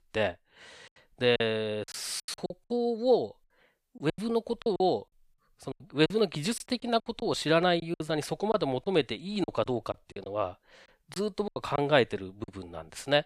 ってでそこをウェブのことをそのウェブの技術的なことを知らないユーザーにそこまで求めていいのかどうかっていうのはずっと僕は考えてる部分なんですね